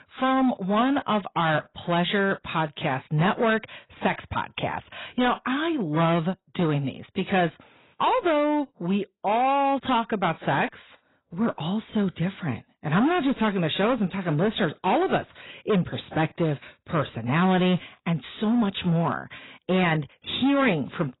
from one of our pleasure podcast network sex podcasts you know i love doing these because although we all talk about sex we're all so different and I'm not just talking the shows, I'm talking listeners, all of us in perspective, personality, and so much more. And hearing from